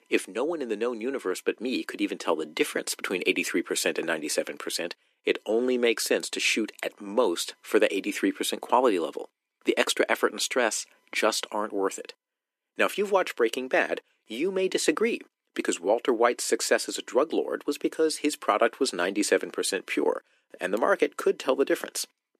if no one in the known universe but me could even tell the difference between 83% and 97%, it only makes sense to shoot at most for the 83% quality level. The extra effort and stress just aren't worth it. Now, if you've watched Breaking Bad, you may disagree because Walter White's success as a drug lord was because his product was 97% pure, and the market could tell the difference.